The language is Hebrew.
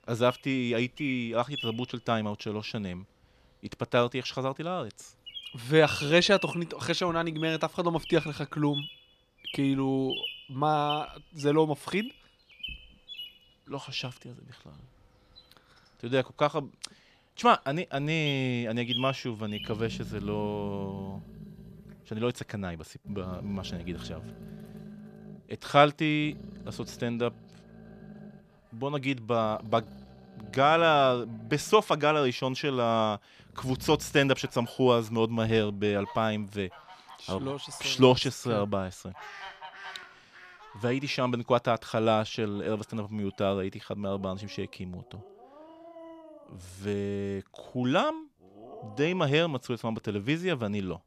עזבתי, הייתי, ערכתי את התרבות של טיים-אאוט שלוש לא שנים, התפטרתי איך שחזרתי לארץ. ואחרי שהתוכנית, אחרי שהעונה נגמרת, אף אחד לא מבטיח לך כלום? כאילו, מה, זה לא מפחיד? לא חשבתי על זה בכלל. אתה יודע, כל כך... רב... תשמע, אני, אני, אני אגיד משהו ואני אקווה שזה לא... שאני לא אצא קנאי בסיפ... במה שאני אגיד עכשיו. התחלתי לעשות סטנדאפ, בוא נגיד, בגל, ה, בסוף הגל הראשון של הקבוצות סטנדאפ שצמחו אז מאוד מהר, ב-2013-2014. ו- והייתי שם בנקודת ההתחלה של ערב הסטנדאפ המיותר, הייתי אחד מארבעה אנשים שהקימו אותו. וכולם די מהר מצאו את עצמם בטלוויזיה ואני לא.